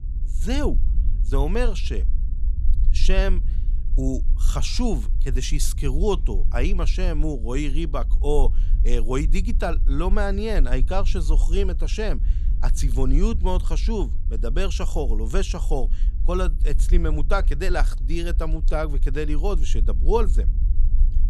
זהו. זה אומר ש... שהם... הוא חשוב כדי שיזכרו אותו, האם השם הוא רועי ריבק או רועי דיגיטל? לא מעניין, העיקר שזוכרים את השם. הצבעוניות מאוד חשוב, מדבר שחור, לובש שחור, כל אצלי ממותג כדי להחדיר את המותג וכדי לראות ושידברו על זה.